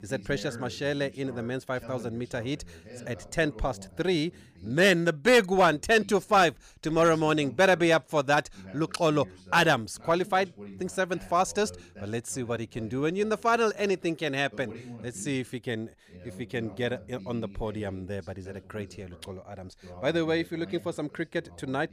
said Precious Mashele in the men's 5,000 meter heat it's at 10 past three. And then the big one, 10 to five tomorrow morning. Better be up for that. Look, Adams qualified. Seventh fastest, but let's see what he can do. And in the final, anything can happen. Let's see if he can if we can get on the podium there. But is it a great year, lucolo Adams? By the way, if you're looking for some cricket tonight,